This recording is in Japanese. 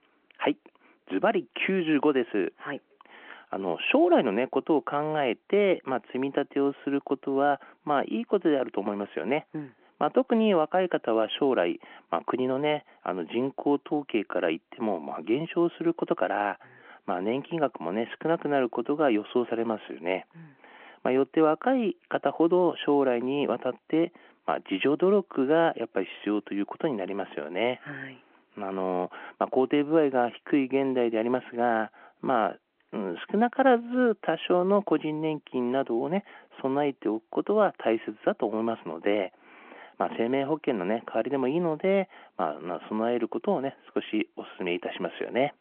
はいズバリ9。5です。はい、あの将来のねことを考えてまあ、積み立てをすることはまあいいことであると思いますよね。うんまあ、特に若い方は将来、まあ、国の,、ね、あの人口統計から言ってもまあ減少することから、うんまあ、年金額もね少なくなることが予想されますよね。うんまあ、よって若い方ほど将来にわたって、まあ、自助努力がやっぱり必要ということになりますよね。はい、あの、まあ、肯定具合が低い現代でありますが、まあうん、少なからず多少の個人年金などを、ね、備えておくことは大切だと思いますので、まあ、生命保険のの、ね、代わりででもいいい、まあ、備えることを、ね、少ししお勧めいたしますよね